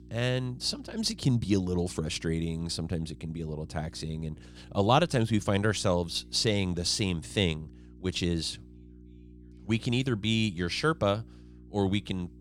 and sometimes it can be a little frustrating sometimes it can be a little taxing and a lot of times we find ourselves saying the same thing which is we can either be your sherpa or we can